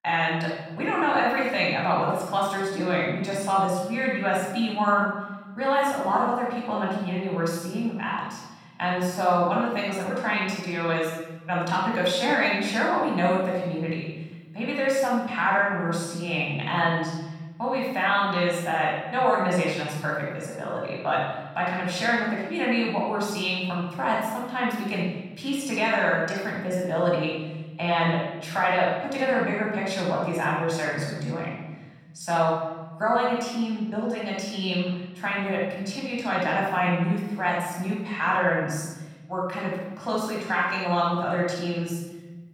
And we don't know everything about what this cluster is doing. We just saw this weird USB worm. Realized a lot of other people in the community were seeing that. And so, one of the things that we're trying to do is on the topic of sharing, share what we know with the community. Maybe there's some pattern we're seeing. And what we've found is that no organization has perfect visibility, but by kind of sharing with the community what we're seeing from threats, sometimes we can piece together our different visibility and try to put together a bigger picture of what these adversaries are doing. So, Growing a team, building a team, trying to continue to identify new threats, new patterns. We're kind of closely tracking along with other teams